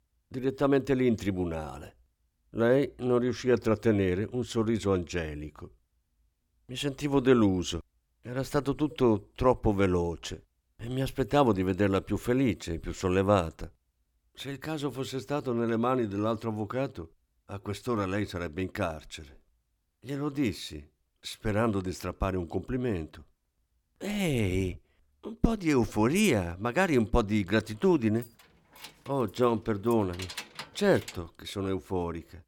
direttamente lì in tribunale. Lei non riuscì a trattenere un sorriso angelico. Mi sentivo deluso, era stato tutto troppo veloce e mi aspettavo di vederla più felice, più sollevata. Se il caso fosse stato nelle mani dell'altro avvocato, a quest'ora lei sarebbe in carcere. Glielo dissi, sperando di strappare un complimento. Ehi, un po' di euforia, magari un po' di gratitudine. Oh John, perdonami. Certo che sono euforica.